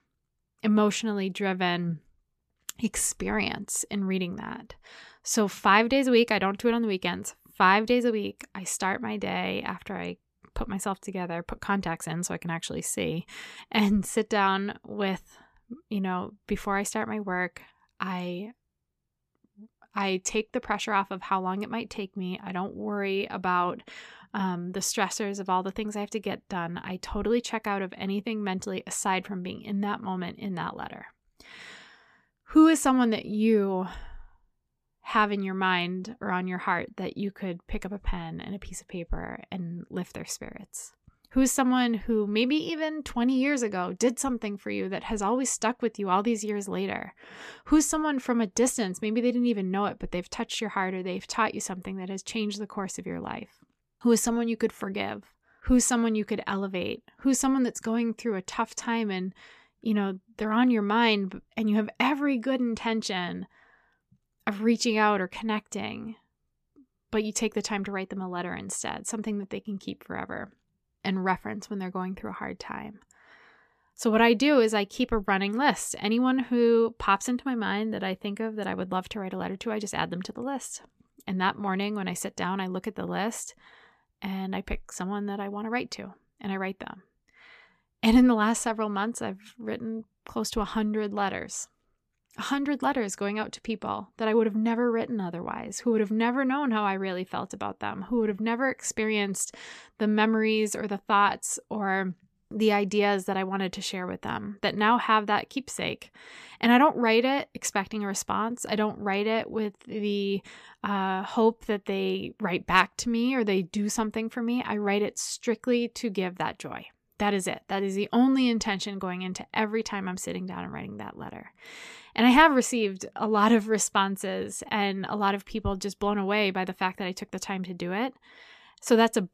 emotionally driven experience in reading that. So 5 days a week, I don't do it on the weekends. 5 days a week, I start my day after I put myself together, put contacts in so I can actually see and sit down with you know, before I start my work, I I take the pressure off of how long it might take me. I don't worry about um, the stressors of all the things I have to get done, I totally check out of anything mentally aside from being in that moment in that letter. Who is someone that you have in your mind or on your heart that you could pick up a pen and a piece of paper and lift their spirits? Who is someone who maybe even 20 years ago did something for you that has always stuck with you all these years later? Who is someone from a distance? Maybe they didn't even know it, but they've touched your heart or they've taught you something that has changed the course of your life who is someone you could forgive, who's someone you could elevate, who's someone that's going through a tough time and you know, they're on your mind and you have every good intention of reaching out or connecting, but you take the time to write them a letter instead, something that they can keep forever and reference when they're going through a hard time. So what I do is I keep a running list. Anyone who pops into my mind that I think of that I would love to write a letter to, I just add them to the list. And that morning when I sit down, I look at the list and i pick someone that i want to write to and i write them and in the last several months i've written close to a hundred letters a hundred letters going out to people that i would have never written otherwise who would have never known how i really felt about them who would have never experienced the memories or the thoughts or the ideas that I wanted to share with them that now have that keepsake. And I don't write it expecting a response. I don't write it with the uh, hope that they write back to me or they do something for me. I write it strictly to give that joy. That is it. That is the only intention going into every time I'm sitting down and writing that letter. And I have received a lot of responses and a lot of people just blown away by the fact that I took the time to do it. So that's a